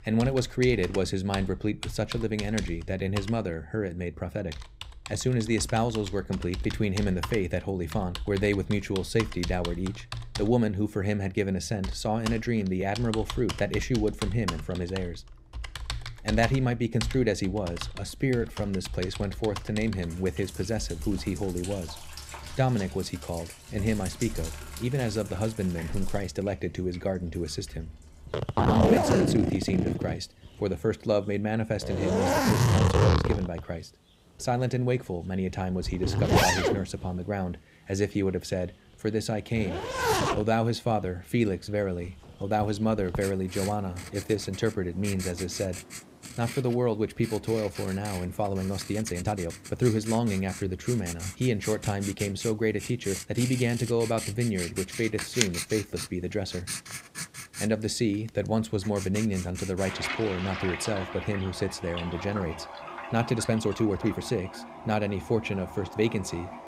And when it was created, was his mind replete with such a living energy that in his mother, her, it made prophetic. As soon as the espousals were complete between him and the faith at Holy Font, where they with mutual safety dowered each, the woman who for him had given assent saw in a dream the admirable fruit that issue would from him and from his heirs. And that he might be construed as he was, a spirit from this place went forth to name him with his possessive whose he wholly was. Dominic was he called, and him I speak of, even as of the husbandman whom Christ elected to his garden to assist him. Envoy and servant sooth he seemed of Christ, for the first love made manifest in him was the first counsel that was given by Christ. Silent and wakeful, many a time was he discovered by his nurse upon the ground, as if he would have said, For this I came. O thou his father, Felix, verily, O thou his mother, verily, Joanna, if this interpreted means as is said. Not for the world which people toil for now in following Ostiense and Tadeo, but through his longing after the true manna, he in short time became so great a teacher, that he began to go about the vineyard which fadeth soon if faithless be the dresser. And of the sea, that once was more benignant unto the righteous poor, not through itself, but him who sits there and degenerates. Not to dispense or two or three for six, not any fortune of first vacancy,